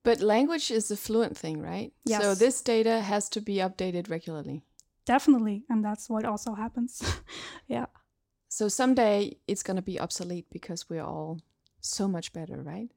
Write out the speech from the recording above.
But language is a fluent thing, right? Yes. So, this data has to be updated regularly. Definitely. And that's what also happens. yeah. So, someday it's going to be obsolete because we're all so much better, right?